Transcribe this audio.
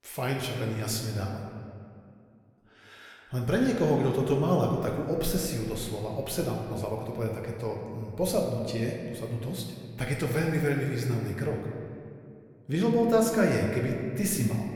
fajn, však ani ja si nedávam. Len pre niekoho, kto toto mal ako takú obsesiu doslova, obsedantnosť, alebo ako to povedať, takéto posadnutie, posadnutosť, tak je to veľmi, veľmi významný krok. Víš, otázka je, keby ty si mal,